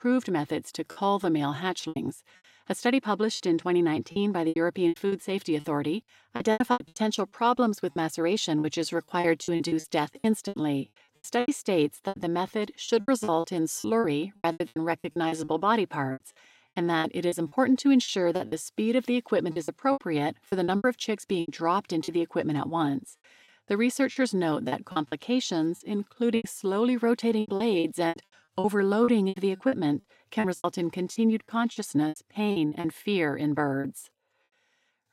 methods to cull the male hatchlings. A study published in 2019 by the European Food Safety Authority identified potential problems with maceration, which is required to induce death instantly. The study states that the method should result in slurry rather than recognizable body parts, and that it is important to ensure that the speed of the equipment is appropriate for the number of chicks being dropped into the equipment at once. The researchers note that complications, including slowly rotating blades and overloading of the equipment, can result in continued consciousness, pain, and fear in birds.